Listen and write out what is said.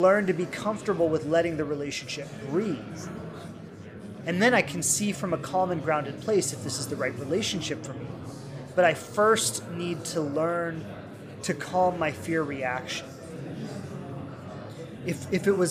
learn to be comfortable with letting the relationship breathe. And then I can see from a calm and grounded place if this is the right relationship for me. But I first need to learn to calm my fear reaction. If, if it